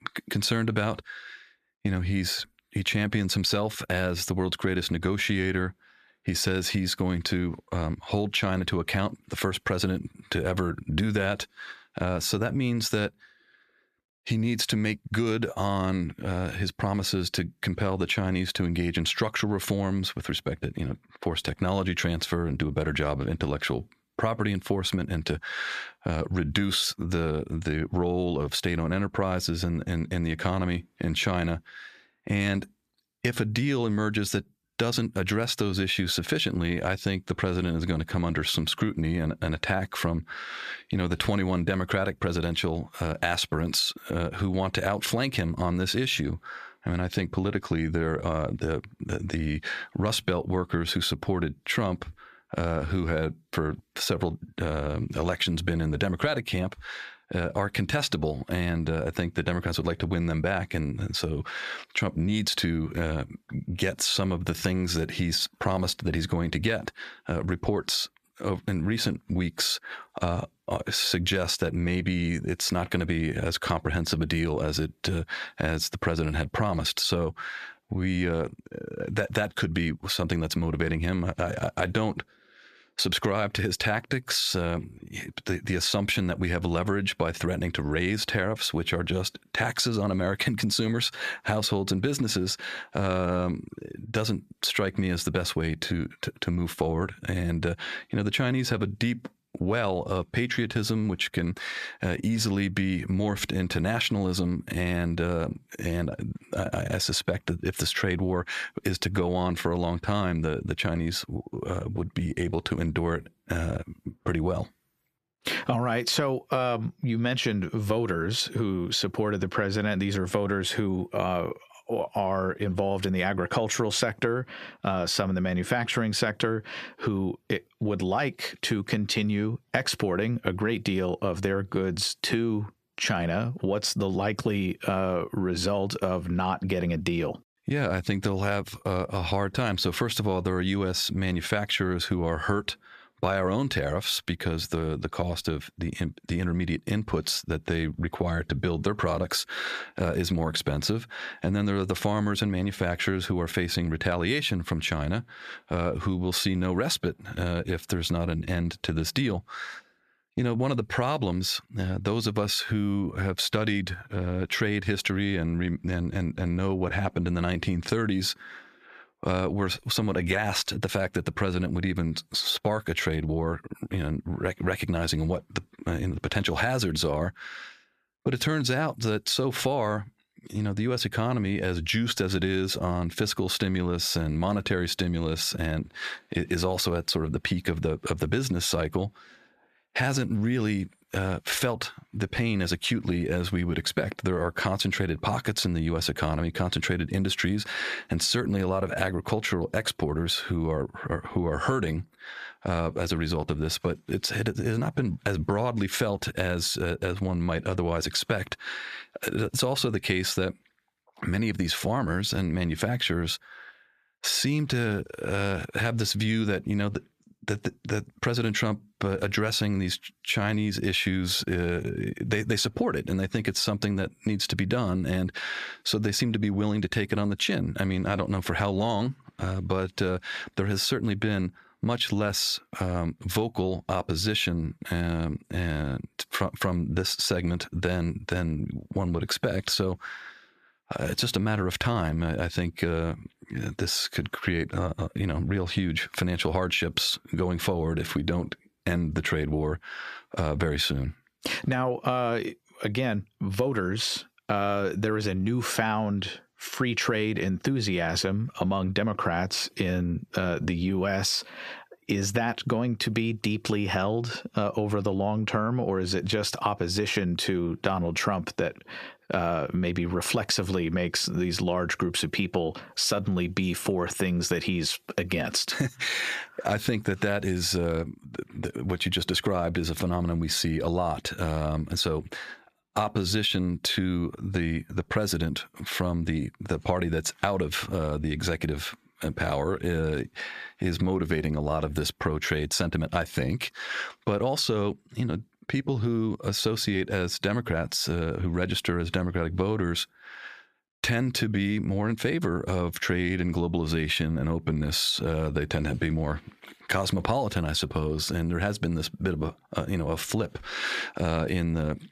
concerned about. You know, he's he champions himself as the world's greatest negotiator. He says he's going to um, hold China to account, the first president to ever do that. Uh, So that means that. He needs to make good on uh, his promises to compel the Chinese to engage in structural reforms with respect to, you know, forced technology transfer and do a better job of intellectual property enforcement, and to uh, reduce the the role of state-owned enterprises in, in in the economy in China. And if a deal emerges that doesn't address those issues sufficiently, I think the president is going to come under some scrutiny and an attack from. You know the 21 Democratic presidential uh, aspirants uh, who want to outflank him on this issue. I mean, I think politically, there uh, the, the the Rust Belt workers who supported Trump, uh, who had for several uh, elections been in the Democratic camp, uh, are contestable, and uh, I think the Democrats would like to win them back. And, and so, Trump needs to uh, get some of the things that he's promised that he's going to get. Uh, reports of, in recent weeks. Uh, uh, suggest that maybe it's not going to be as comprehensive a deal as it uh, as the president had promised so we uh, that that could be something that's motivating him I I, I don't subscribe to his tactics uh, the, the assumption that we have leverage by threatening to raise tariffs which are just taxes on American consumers households and businesses uh, doesn't strike me as the best way to to, to move forward and uh, you know the Chinese have a deep well, of uh, patriotism, which can uh, easily be morphed into nationalism, and uh, and I, I suspect that if this trade war is to go on for a long time, the the Chinese uh, would be able to endure it uh, pretty well. All right. So um, you mentioned voters who supported the president. These are voters who. Uh, are involved in the agricultural sector, uh, some in the manufacturing sector, who it would like to continue exporting a great deal of their goods to China. What's the likely uh, result of not getting a deal? Yeah, I think they'll have a, a hard time. So, first of all, there are U.S. manufacturers who are hurt by our own tariffs because the the cost of the the intermediate inputs that they require to build their products uh, is more expensive and then there are the farmers and manufacturers who are facing retaliation from China uh, who will see no respite uh, if there's not an end to this deal you know one of the problems uh, those of us who have studied uh, trade history and, re- and and and know what happened in the 1930s uh, we're somewhat aghast at the fact that the president would even spark a trade war, you know, rec- recognizing what the, uh, in the potential hazards are. But it turns out that so far, you know, the US economy, as juiced as it is on fiscal stimulus and monetary stimulus, and is also at sort of the peak of the, of the business cycle, hasn't really uh, felt the pain as acutely as we would expect there are concentrated pockets in the u.s economy concentrated industries and certainly a lot of agricultural exporters who are, are who are hurting uh, as a result of this but it's it has not been as broadly felt as uh, as one might otherwise expect it's also the case that many of these farmers and manufacturers seem to uh, have this view that you know the, that, that, that president trump uh, addressing these chinese issues, uh, they, they support it and they think it's something that needs to be done. and so they seem to be willing to take it on the chin. i mean, i don't know for how long, uh, but uh, there has certainly been much less um, vocal opposition uh, and fr- from this segment than, than one would expect. so uh, it's just a matter of time. i, I think. Uh, this could create, uh, you know, real huge financial hardships going forward if we don't end the trade war uh, very soon. Now, uh, again, voters, uh, there is a newfound free trade enthusiasm among Democrats in uh, the U.S. Is that going to be deeply held uh, over the long term, or is it just opposition to Donald Trump that? Uh, maybe reflexively makes these large groups of people suddenly be for things that he's against. I think that that is uh, th- what you just described is a phenomenon we see a lot. Um, and so, opposition to the the president from the the party that's out of uh, the executive power uh, is motivating a lot of this pro trade sentiment, I think. But also, you know people who associate as Democrats uh, who register as Democratic voters tend to be more in favor of trade and globalization and openness. Uh, they tend to be more cosmopolitan, I suppose. and there has been this bit of a uh, you know a flip uh, in the uh,